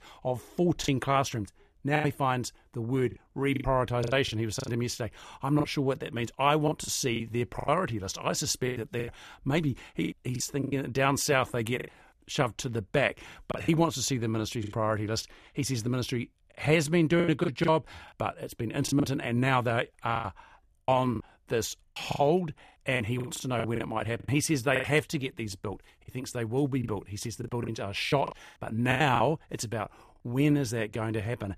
of 14 classrooms. Now he finds the word reprioritisation. He was saying to me yesterday, I'm not sure what that means. I want to see their priority list. I suspect that they're maybe he, he's thinking that down south they get shoved to the back, but he wants to see the ministry's priority list. He says the ministry has been doing a good job, but it's been intermittent and now they are on this hold and he wants to know when it might happen. He says they have to get these built. He thinks they will be built. He says the buildings are shot, but now it's about when is that going to happen